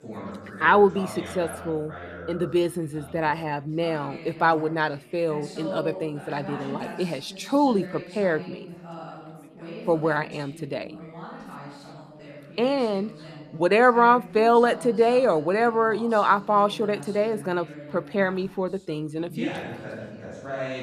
I would be successful in the businesses that I have now, if I would not have failed in other things that I did in life. It has truly prepared me for where I am today. And whatever I fail at today or whatever you know I fall short at today is gonna prepare me for the things in the future.